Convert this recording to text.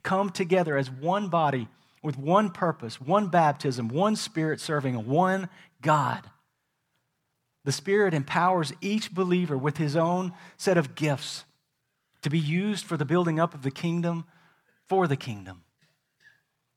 come together as one body with one purpose, one baptism, one spirit serving one God. The Spirit empowers each believer with his own set of gifts to be used for the building up of the kingdom. For the kingdom.